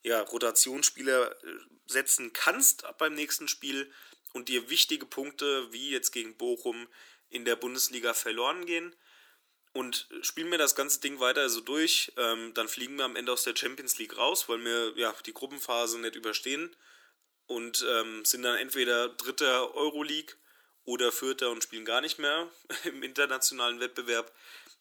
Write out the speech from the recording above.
ja, Rotationsspieler setzen kannst beim nächsten Spiel und dir wichtige Punkte, wie jetzt gegen Bochum in der Bundesliga verloren gehen? Und spielen wir das ganze Ding weiter so also durch, ähm, dann fliegen wir am Ende aus der Champions League raus, weil wir ja die Gruppenphase nicht überstehen und ähm, sind dann entweder dritter Euroleague oder Vierter und spielen gar nicht mehr im internationalen Wettbewerb.